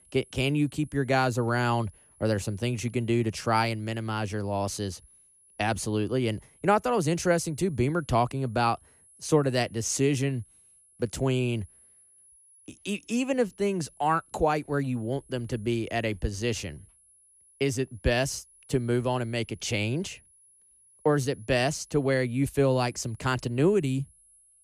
can you keep your guys around are there some things you can do to try and minimize your losses absolutely and you know i thought it was interesting too beamer talking about sort of that decision between even if things aren't quite where you want them to be at a position is it best to move on and make a change or is it best to where you feel like some continuity